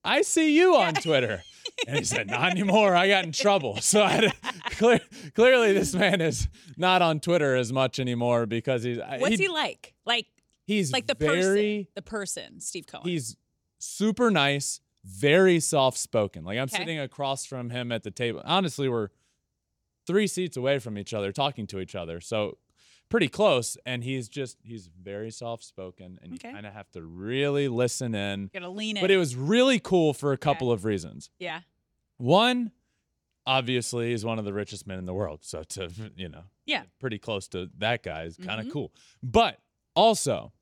"I see you yeah. on Twitter." and he said not anymore i got in trouble so I clear, clearly this man is not on twitter as much anymore because he's what's he, he like like he's like the very, person, the person steve cohen he's super nice very soft-spoken like i'm okay. sitting across from him at the table honestly we're three seats away from each other talking to each other so pretty close and he's just he's very soft spoken and okay. you kind of have to really listen in. Lean in but it was really cool for a couple yeah. of reasons yeah one obviously he's one of the richest men in the world so to you know yeah, pretty close to that guy is kind of mm-hmm. cool but also